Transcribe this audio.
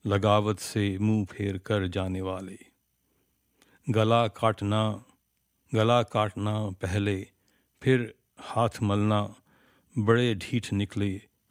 लगावत से मुंह फेर कर जाने वाले गला काटना गला काटना पहले फिर हाथ मलना बड़े ढीठ निकले